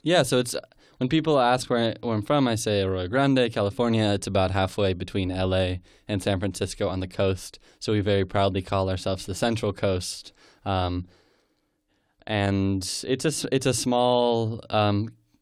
yeah, so it's, when people ask where, where I'm from, I say rio Grande, California. It's about halfway between LA and San Francisco on the coast. So we very proudly call ourselves the Central Coast, um, and it's a it's a small um,